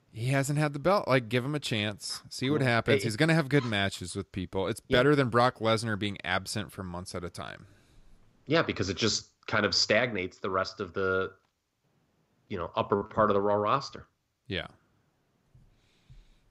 he hasn't had the belt. Like give him a chance. See what happens. He's going to have good matches with people. It's better yeah. than Brock Lesnar being absent for months at a time. Yeah, because it just kind of stagnates the rest of the you know, upper part of the Raw roster. Yeah.